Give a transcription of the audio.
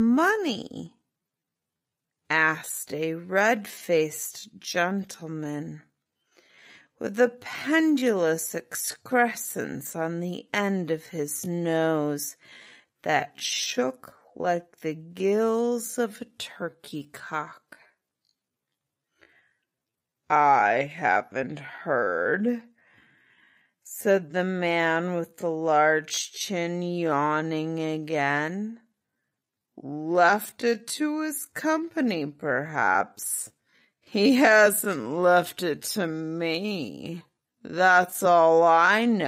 money? asked a red faced gentleman with a pendulous excrescence on the end of his nose that shook like the gills of a turkey cock. I haven't heard. Said the man with the large chin, yawning again. Left it to his company, perhaps. He hasn't left it to me. That's all I